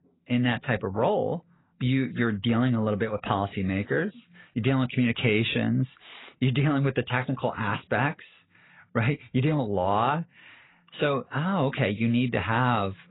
in that type of role, you you're dealing a little bit with policymakers, you're dealing with communications, you're dealing with the technical aspects, right? You're dealing with law, so oh, okay. You need to have